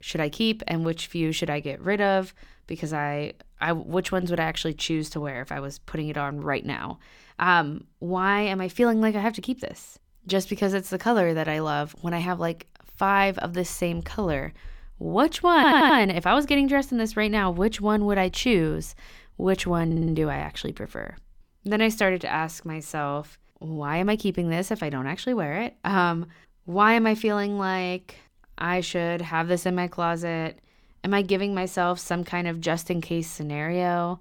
should I keep and which few should I get rid of? Because I, I, which ones would I actually choose to wear if I was putting it on right now? Um, why am I feeling like I have to keep this? Just because it's the color that I love, when I have like five of the same color, which one, if I was getting dressed in this right now, which one would I choose? Which one do I actually prefer? Then I started to ask myself, why am I keeping this if I don't actually wear it? Um, why am I feeling like I should have this in my closet? Am I giving myself some kind of just in case scenario?